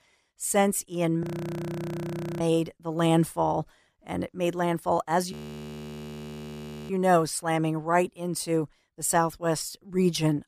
since Ian made the landfall, and it made landfall, as you know, slamming right into the southwest region